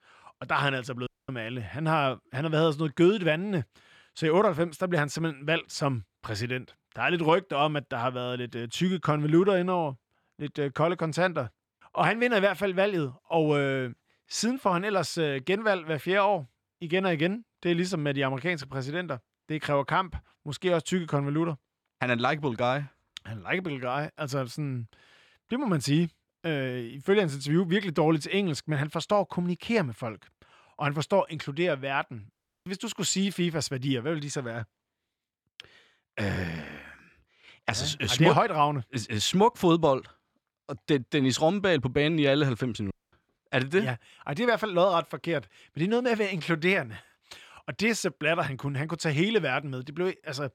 Og der har han altså blevet venner med alle. Han har, han har været sådan altså noget gødet vandende. Så i 98, der bliver han simpelthen valgt som præsident. Der er lidt rygte om, at der har været lidt øh, tykke konvolutter indover. Lidt øh, kolde kontanter. Og han vinder i hvert fald valget. Og øh, siden for han ellers øh, genvalgt hver fjerde år. Igen og igen. Det er ligesom med de amerikanske præsidenter. Det kræver kamp. Måske også tykke konvolutter. Han er en likable guy. Han er en likable guy. Altså sådan, det må man sige. Øh, ifølge hans interview, virkelig dårligt til engelsk, men han forstår at kommunikere med folk. Og han forstår at inkludere verden. hvis du skulle sige FIFAs værdier, hvad ville de så være? Øh, altså, ja, øh, smuk, øh, det er højt Smuk fodbold. Og den, den på banen i alle 90 minutter. Er det det? Ja, øh, det er i hvert fald noget ret forkert. Men det er noget med at være inkluderende. Og det så blatter, han kunne. Han kunne tage hele verden med. Det blev, altså,